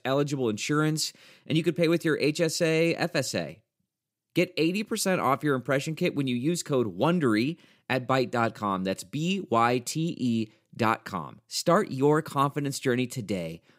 eligible insurance, and you could pay with your HSA, FSA. Get 80% off your impression kit when you use code WONDERY at That's Byte.com. That's B-Y-T-E dot Start your confidence journey today